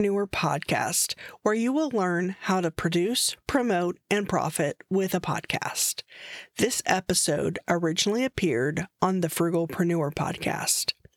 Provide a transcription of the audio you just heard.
podcast where you will learn how to produce promote and profit with a podcast this episode originally appeared on the frugalpreneur podcast